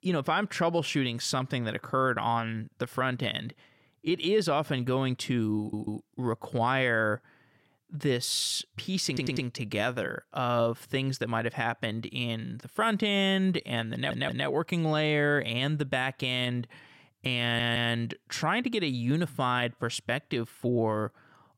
you know if i'm troubleshooting something that occurred on the front end it is often going to require this piecing together of things that might have happened in the front end and the networking layer and the back end and trying to get a unified perspective for